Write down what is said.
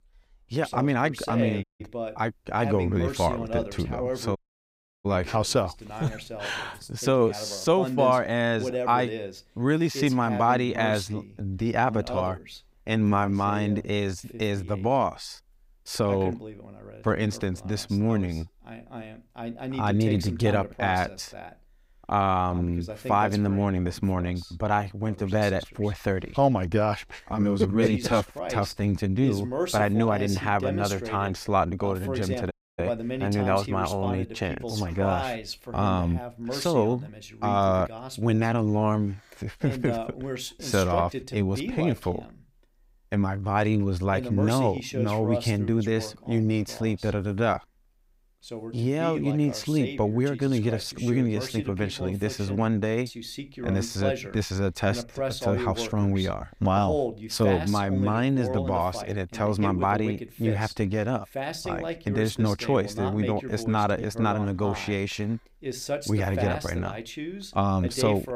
Yeah, I mean I I mean I I go really far with it too though. So like how so? so so far as I really see my body as the avatar and my mind is is the boss. So for instance this morning I needed to get up at um five in the morning this morning, but I went to bed at four thirty. Oh my gosh. I mean, it was a really tough, tough thing to do. But I knew I didn't have another time slot to go to the gym today. And I knew that was my only chance. Oh my gosh. Um so uh when that alarm set off, it was painful. And my body was like, No, no, we can't do this. You need sleep, da da da. Yeah, you need sleep, but we're gonna get a We're gonna get sleep eventually. This is one day, and this is a this is a test to how strong we are. Wow! So my mind is the boss, and it tells my body you have to get up. Like and there's no choice that we don't. It's not a it's not a negotiation. We got to get up right now. Um. So